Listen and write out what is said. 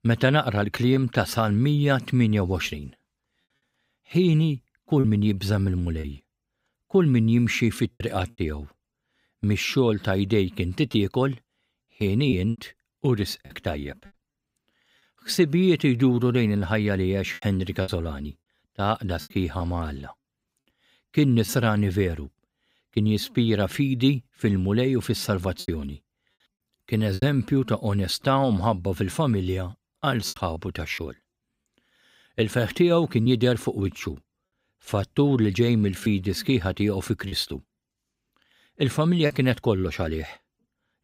Meta naqra l-klim ta' sal-128. Hini kull min jibżam il-mulej, kull min jimxi fit-triqat tijaw. Mix xol ta' jdej kien titjekol, hini jint u ris ektajjeb. Xsibijiet iduru lejn il-ħajja li jax Henrika Zolani, ta' da' skiħa kien nisrani veru, kien jispira fidi fil-mulej u fil-salvazzjoni, kien eżempju ta' onesta u mħabba fil-familja għal sħabu ta' xol. Il-feħtijaw kien jider fuq wiċċu, fattur li ġej mil-fidi skiħa u fi Kristu. Il-familja kienet kollu xaliħ,